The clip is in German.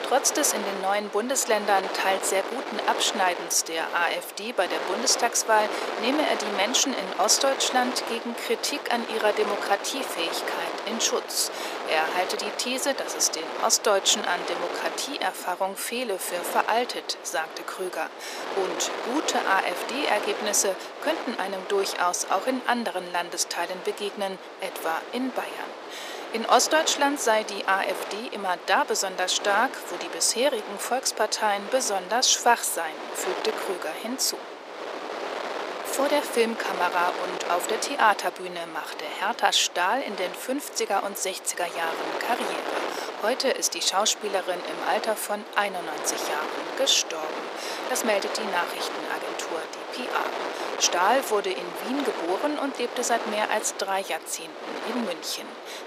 Trotz des in den neuen Bundesländern teils sehr guten Abschneidens der AfD bei der Bundestagswahl nehme er die Menschen in Ostdeutschland gegen Kritik an ihrer Demokratiefähigkeit in Schutz. Er halte die These, dass es den Ostdeutschen an Demokratieerfahrung fehle, für veraltet, sagte Krüger. Und gute AfD die Ergebnisse könnten einem durchaus auch in anderen Landesteilen begegnen, etwa in Bayern. In Ostdeutschland sei die AfD immer da besonders stark, wo die bisherigen Volksparteien besonders schwach seien, fügte Krüger hinzu. Vor der Filmkamera und auf der Theaterbühne machte Hertha Stahl in den 50er und 60er Jahren Karriere. Heute ist die Schauspielerin im Alter von 91 Jahren gestorben. Das meldet die Nachrichtenagentur DPA. Stahl wurde in Wien geboren und lebte seit mehr als drei Jahrzehnten in München.